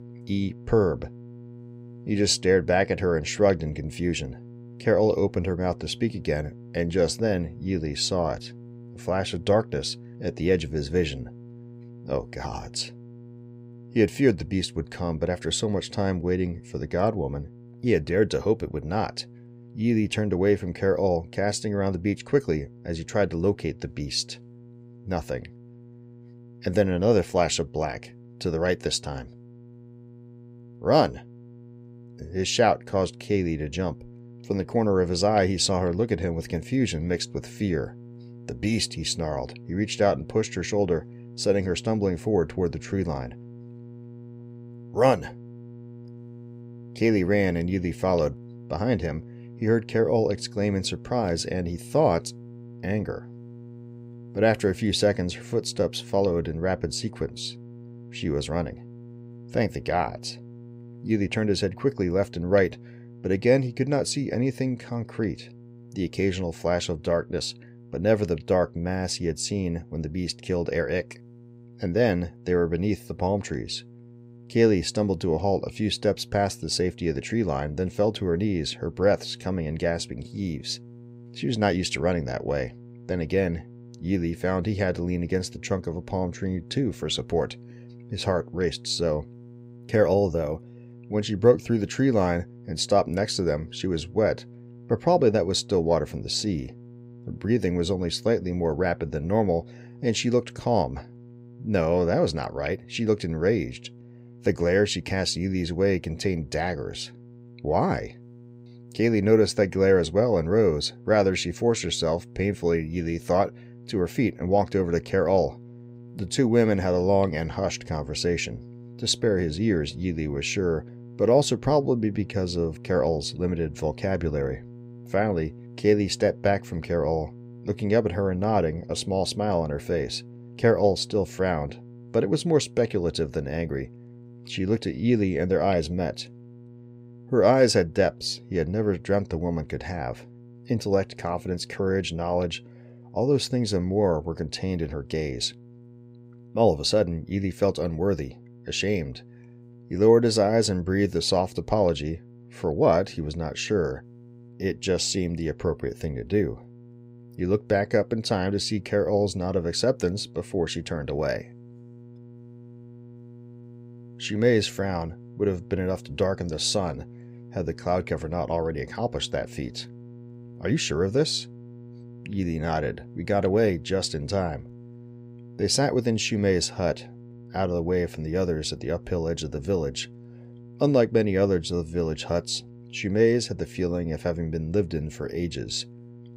purb. he just stared back at her and shrugged in confusion carol opened her mouth to speak again and just then yili saw it a flash of darkness at the edge of his vision oh gods he had feared the beast would come but after so much time waiting for the godwoman he had dared to hope it would not Yeli turned away from Carell, casting around the beach quickly as he tried to locate the beast. Nothing. And then another flash of black to the right this time. Run! His shout caused Kaylee to jump. From the corner of his eye, he saw her look at him with confusion mixed with fear. The beast! He snarled. He reached out and pushed her shoulder, setting her stumbling forward toward the tree line. Run! Kaylee ran, and lee followed behind him. He heard Carol exclaim in surprise and, he thought, anger. But after a few seconds her footsteps followed in rapid sequence. She was running. Thank the gods! Yuli turned his head quickly left and right, but again he could not see anything concrete the occasional flash of darkness, but never the dark mass he had seen when the beast killed Eric. And then they were beneath the palm trees. Kaylee stumbled to a halt, a few steps past the safety of the tree line. Then fell to her knees. Her breaths coming in gasping heaves. She was not used to running that way. Then again, Yili found he had to lean against the trunk of a palm tree too for support. His heart raced so. Carol, though, when she broke through the tree line and stopped next to them, she was wet, but probably that was still water from the sea. Her breathing was only slightly more rapid than normal, and she looked calm. No, that was not right. She looked enraged. The glare she cast Yili's way contained daggers. Why? Kaylee noticed that glare as well and rose. Rather, she forced herself, painfully, Yili thought, to her feet and walked over to Carol. The two women had a long and hushed conversation. To spare his ears, Yili was sure, but also probably because of Ker'ol's limited vocabulary. Finally, Kaylee stepped back from Ker'ol, looking up at her and nodding, a small smile on her face. Carol still frowned, but it was more speculative than angry. She looked at Ely, and their eyes met. Her eyes had depths he had never dreamt a woman could have—intellect, confidence, courage, knowledge—all those things and more were contained in her gaze. All of a sudden, Ely felt unworthy, ashamed. He lowered his eyes and breathed a soft apology for what he was not sure. It just seemed the appropriate thing to do. He looked back up in time to see Carol's nod of acceptance before she turned away. Shumay's frown would have been enough to darken the sun, had the cloud cover not already accomplished that feat. Are you sure of this? Yethy nodded. We got away just in time. They sat within Shumay's hut, out of the way from the others at the uphill edge of the village. Unlike many others of the village huts, Shumay's had the feeling of having been lived in for ages,